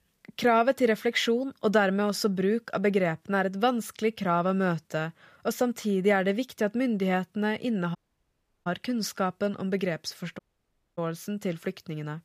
Kravet til refleksjon, og dermed også bruk av begrepene, er et vanskelig krav å møte, og samtidig er det viktig at myndighetene innehar kunnskapen om begrepsforståelsen til flyktningene.